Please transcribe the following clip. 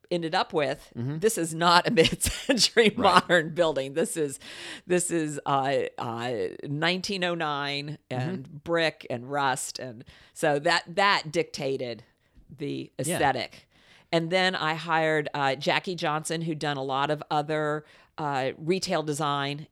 ended up with mm-hmm. this is not a mid-century right. modern building this is this is uh, uh, 1909 and mm-hmm. brick and rust and so that that dictated the aesthetic yeah. and then i hired uh, jackie johnson who'd done a lot of other uh, retail design in